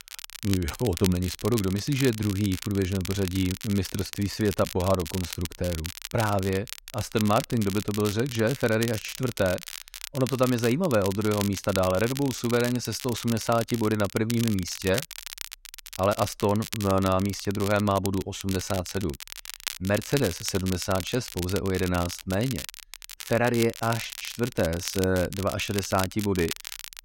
Jako o tom není sporu. Kdo myslí, že je druhý v průběžném pořadí mistrovství světa poháru konstruktérů? Právě Aston Martin, kdo by to byl řekl, že Ferrari až čtvrté. Ono to tam je zajímavé od druhého místa dále. Red Bull suverénně se 180 body na prvním místě, ale Aston na místě druhém má bodu 87. Mercedes 76, pouze o 11 méně. Ferrari je až čtvrté s 62 body.